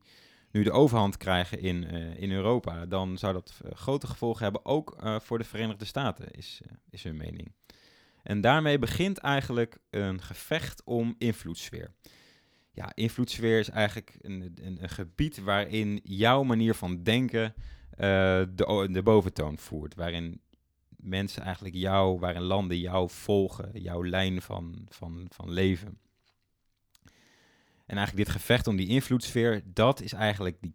nu de overhand krijgen in, uh, in Europa, dan zou dat grote gevolgen hebben ook uh, voor de Verenigde Staten, is, uh, is hun mening. En daarmee begint eigenlijk een gevecht om invloedsfeer. Ja, invloedsfeer is eigenlijk een, een, een gebied waarin jouw manier van denken uh, de, de boventoon voert. Waarin mensen eigenlijk jou, waarin landen jou volgen, jouw lijn van, van, van leven. En eigenlijk dit gevecht om die invloedsfeer, dat is eigenlijk